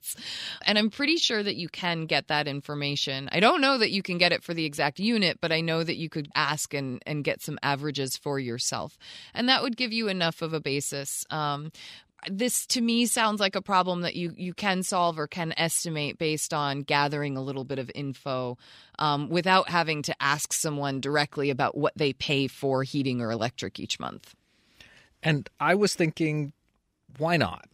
And I'm pretty sure that you can get that information. I don't know that you can get it for the Exact unit, but I know that you could ask and, and get some averages for yourself. And that would give you enough of a basis. Um, this to me sounds like a problem that you, you can solve or can estimate based on gathering a little bit of info um, without having to ask someone directly about what they pay for heating or electric each month. And I was thinking, why not?